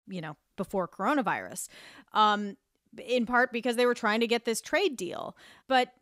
you know before coronavirus um, in part because they were trying to get this trade deal but